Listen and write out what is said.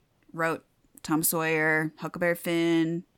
wrote tom sawyer huckleberry finn